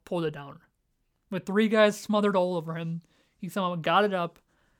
pulled it down, with three guys smothered all over him. He somehow got it up,